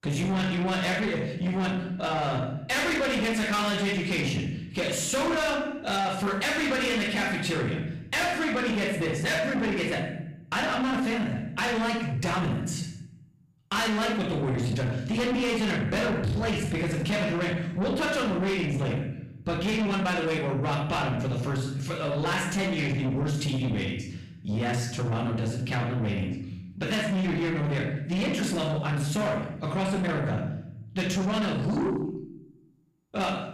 you want you want every uh, you want uh, everybody gets a college education, soda uh, for everybody in the cafeteria. Everybody gets this. Everybody gets that. I don't, I'm not a fan of that. I like dominance. I like what the Warriors have done. The NBA's in a better place because of Kevin Durant. We'll touch on the ratings later. But game one, by the way, were rock bottom for the first for the last 10 years, the worst TV ratings. Yes, Toronto doesn't count in the ratings. But that's neither here nor there. The interest level, I'm sorry, across America. The Toronto, who?